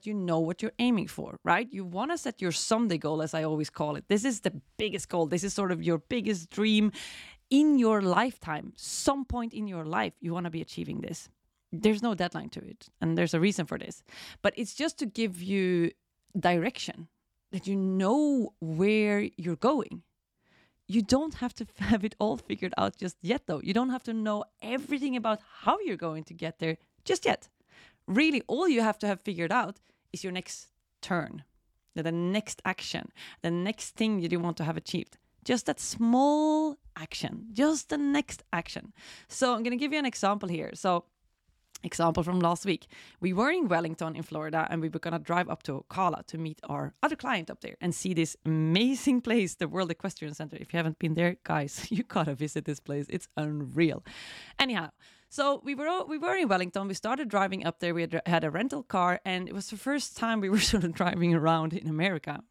you know what you're aiming for, right? You want to set your Sunday goal, as I always call it. This is the biggest goal. This is sort of your biggest dream in your lifetime. Some point in your life, you want to be achieving this. There's no deadline to it. And there's a reason for this. But it's just to give you direction that you know where you're going. You don't have to have it all figured out just yet though. You don't have to know everything about how you're going to get there just yet. Really, all you have to have figured out is your next turn. The next action. The next thing that you want to have achieved. Just that small action. Just the next action. So I'm gonna give you an example here. So example from last week we were in Wellington in Florida and we were gonna drive up to Ocala to meet our other client up there and see this amazing place the World Equestrian Center If you haven't been there guys you gotta visit this place it's unreal anyhow so we were all, we were in Wellington we started driving up there we had a rental car and it was the first time we were sort of driving around in America